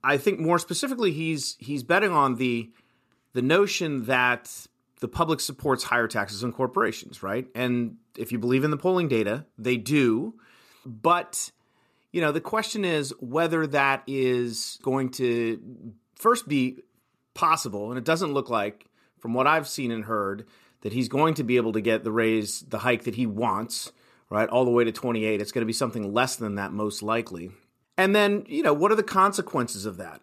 I think more specifically, he's he's betting on the the notion that the public supports higher taxes on corporations right and if you believe in the polling data they do but you know the question is whether that is going to first be possible and it doesn't look like from what i've seen and heard that he's going to be able to get the raise the hike that he wants right all the way to 28 it's going to be something less than that most likely and then, you know, what are the consequences of that?